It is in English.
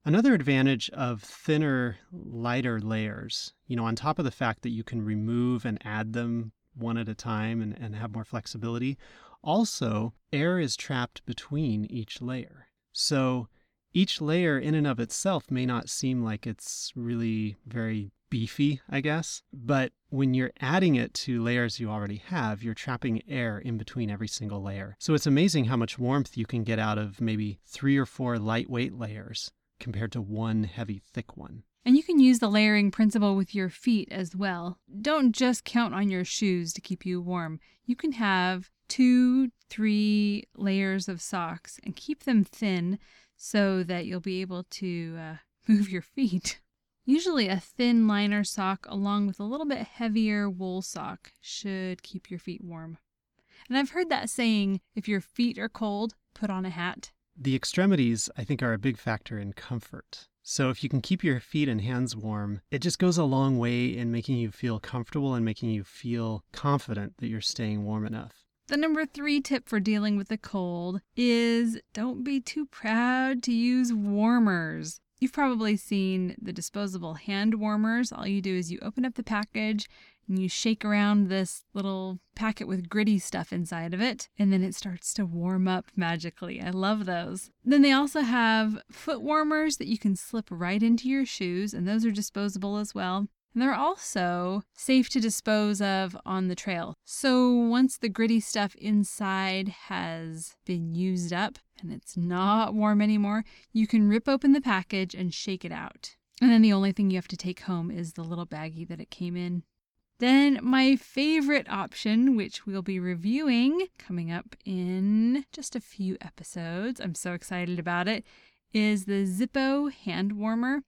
another advantage of thinner lighter layers you know on top of the fact that you can remove and add them one at a time and, and have more flexibility also air is trapped between each layer so each layer in and of itself may not seem like it's really very beefy, I guess, but when you're adding it to layers you already have, you're trapping air in between every single layer. So it's amazing how much warmth you can get out of maybe three or four lightweight layers compared to one heavy, thick one. And you can use the layering principle with your feet as well. Don't just count on your shoes to keep you warm. You can have two, three layers of socks and keep them thin. So, that you'll be able to uh, move your feet. Usually, a thin liner sock along with a little bit heavier wool sock should keep your feet warm. And I've heard that saying if your feet are cold, put on a hat. The extremities, I think, are a big factor in comfort. So, if you can keep your feet and hands warm, it just goes a long way in making you feel comfortable and making you feel confident that you're staying warm enough. The number three tip for dealing with the cold is don't be too proud to use warmers. You've probably seen the disposable hand warmers. All you do is you open up the package and you shake around this little packet with gritty stuff inside of it, and then it starts to warm up magically. I love those. Then they also have foot warmers that you can slip right into your shoes, and those are disposable as well. And they're also safe to dispose of on the trail. So once the gritty stuff inside has been used up and it's not warm anymore, you can rip open the package and shake it out. And then the only thing you have to take home is the little baggie that it came in. Then, my favorite option, which we'll be reviewing coming up in just a few episodes, I'm so excited about it, is the Zippo hand warmer,